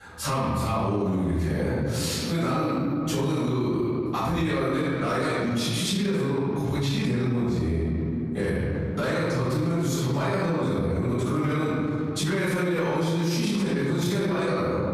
3, 4, 5, 6, 이렇게. 근데 나는, 저는 그, 앞에는 이해가는데, 나이가 60, 70이 돼서도 곱하기 7이 되는 건지, 예 나이가 더 들면 들수록 더 빨리 간다고 그러잖아요 그러면은 집에서 이제 어르신들 쉬실텐데 그래서 시간이 빨리 가나요